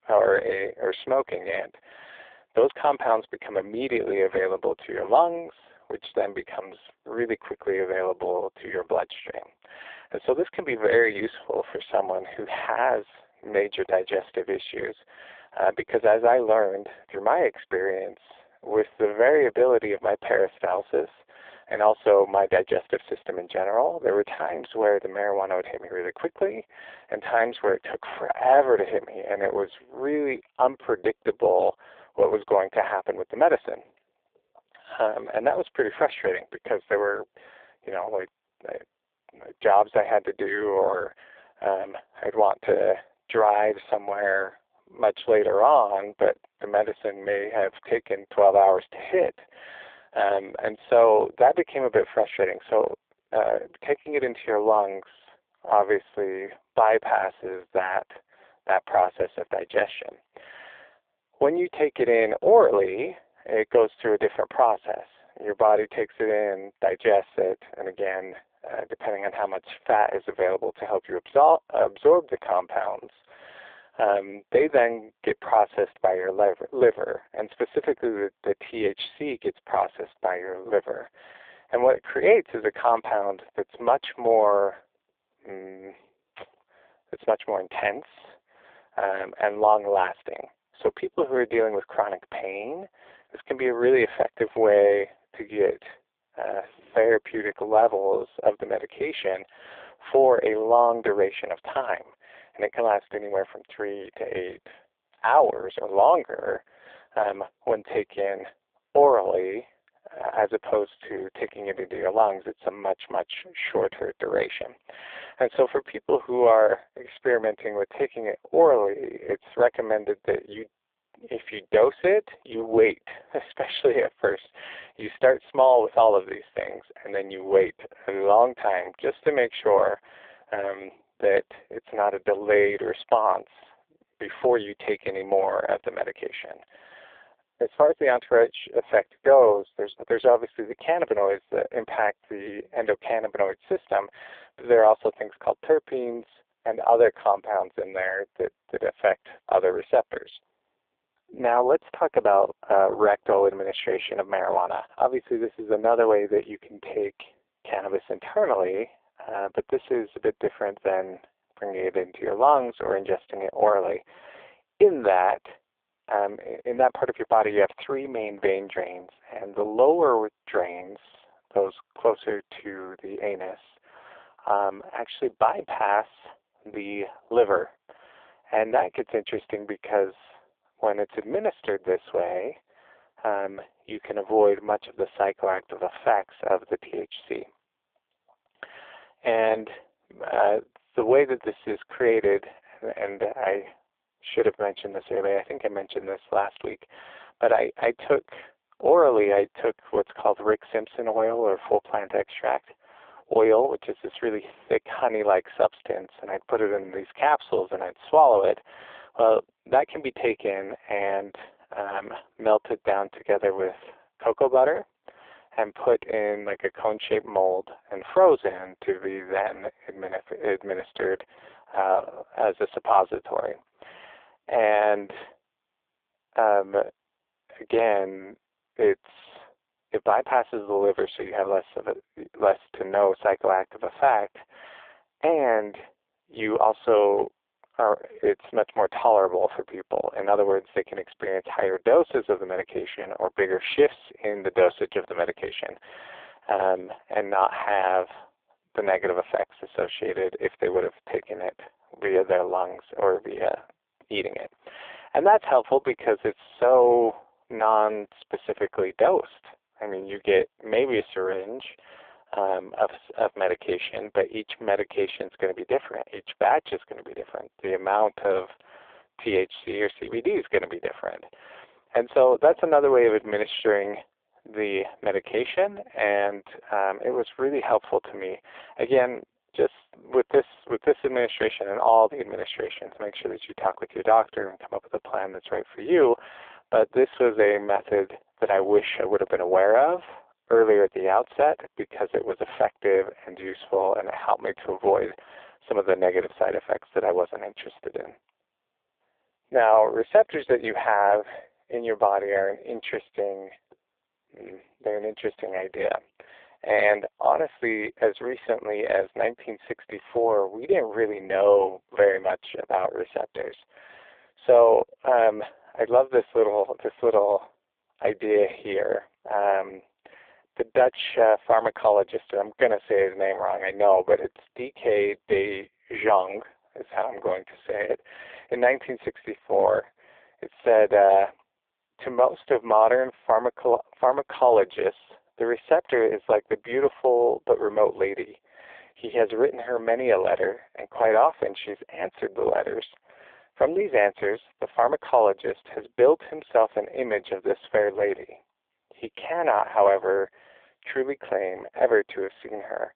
or, a, or smoking it, those compounds become immediately available to your lungs, which then becomes really quickly available to your bloodstream. And so, this can be very useful for someone who has major digestive issues, uh, because as I learned through my experience, with the variability of my peristalsis and also my digestive system in general, there were times where the marijuana would hit me really quickly and times where it took forever to hit me. And it was really unpredictable what was going to happen with the medicine. Um, and that was pretty frustrating because there were, you know, like jobs I had to do, or um, I'd want to drive somewhere much later on but the medicine may have taken 12 hours to hit um, and so that became a bit frustrating so uh, taking it into your lungs obviously bypasses that that process of digestion when you take it in orally it goes through a different process your body takes it in, digests it and again uh, depending on how much fat is available to help you absol- absorb the compounds, um, they then get processed by your liver, and specifically the, the THC gets processed by your liver. And what it creates is a compound that's much more that's mm, much more intense um, and long lasting. So people who are dealing with chronic pain, this can be a really effective way to get. Therapeutic levels of the medication for a long duration of time. And it can last anywhere from three to eight hours or longer um, when taken orally, uh, as opposed to taking it into your lungs. It's a much, much shorter duration. And so for people who are experimenting with taking it orally, it's recommended that you. If you dose it, you wait, especially at first. You start small with all of these things and then you wait a long time just to make sure um, that it's not a delayed response before you take any more of the medication. As far as the entourage effect goes, there's, there's obviously the cannabinoids that impact the endocannabinoid system, but there are also things called terpenes and other compounds in there that, that affect other receptors. Now let's talk about uh, rectal administration of marijuana. Obviously this is another way that you can take cannabis internally, uh, but this is a bit different than bringing it into your lungs or ingesting it orally. In that, um, in that part of your body you have three main vein drains and the lower drains, those closer to the anus, um, actually bypass the liver. and that gets interesting because, when it's administered this way, um, you can avoid much of the psychoactive effects of the THC. And uh, the way that this is created, and, and I should have mentioned this earlier, I think I mentioned this last week, but I, I took, orally, I took what's called Rick Simpson oil or full plant extract oil, which is this really thick honey-like substance, and I'd put it in these capsules and I'd swallow it. Well, that can be taken and um, melted down together with cocoa butter, and put in like a cone-shaped mold and frozen to be then administ- administered uh, as a suppository. And um, again, it's it bypasses the liver, so you have less of a less to no psychoactive effect, and you also. Are, it's much more tolerable for people. In other words, they can experience higher doses of the medication or bigger shifts in the dosage of the medication um, and not have the negative effects associated if they would have taken it via their lungs or via eating it. And that's helpful because it's so non specifically dosed. I mean, you get maybe a syringe. Um, of of medication, but each medication is going to be different. Each batch is going to be different. The amount of THC or CBD is going to be different, and so that's another way of administering the medication. And um, it was really helpful to me. Again, just with this with this administration and all the administrations, make sure that you talk with your doctor and come up with a plan that's right for you. But this was a method that I wish I would have been aware of earlier at the outset because it was effective and useful and it helped me to avoid some of the negative side effects that i wasn't interested in now receptors that you have in your body are an interesting they're an interesting idea and honestly as recently as 1964 we didn't really know very much about receptors so um, i love this little this little idea here um, the Dutch uh, pharmacologist, and I'm going to say his name wrong, I know, but it's DK De Jong, is how I'm going to say it. In 1964, it said uh, To most of modern pharmacolo- pharmacologists, the receptor is like the beautiful but remote lady. He has written her many a letter, and quite often she's answered the letters. From these answers, the pharmacologist has built himself an image of this fair lady he cannot however truly claim ever to have seen her